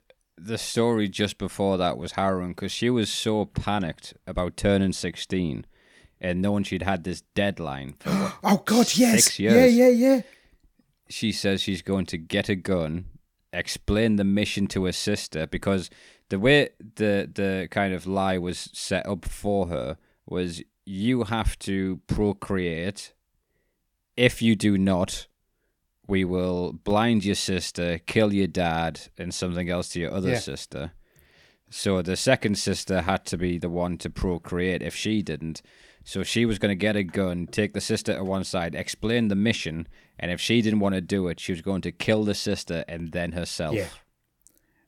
the story just before that was harrowing because she was so panicked about turning sixteen, and knowing she'd had this deadline. for Oh God! Six yes. Years. Yeah, yeah, yeah. She says she's going to get a gun, explain the mission to her sister because the way the the kind of lie was set up for her was you have to procreate, if you do not. We will blind your sister, kill your dad, and something else to your other yeah. sister. So the second sister had to be the one to procreate if she didn't. So she was gonna get a gun, take the sister to one side, explain the mission, and if she didn't want to do it, she was going to kill the sister and then herself.